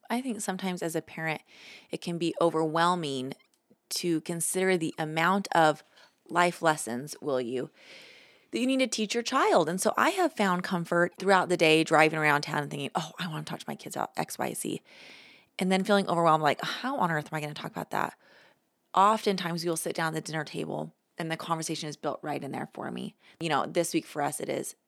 I think sometimes as a parent, it can be overwhelming to consider the amount of life lessons, will you, that you need to teach your child. And so I have found comfort throughout the day driving around town and thinking, oh, I want to talk to my kids about X, Y, Z. And then feeling overwhelmed, like, how on earth am I going to talk about that? Oftentimes you'll sit down at the dinner table. And the conversation is built right in there for me. You know, this week for us, it is